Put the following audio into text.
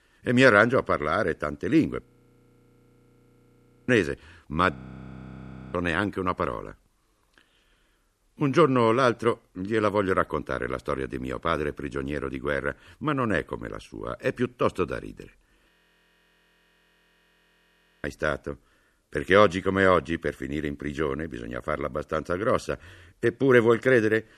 E mi arrangio a parlare tante lingue, giapponese, ma so neanche una parola. Un giorno o l'altro gliela voglio raccontare la storia di mio padre prigioniero di guerra, ma non è come la sua, è piuttosto da ridere. mai stato. Perché oggi come oggi, per finire in prigione, bisogna farla abbastanza grossa. Eppure, vuol credere?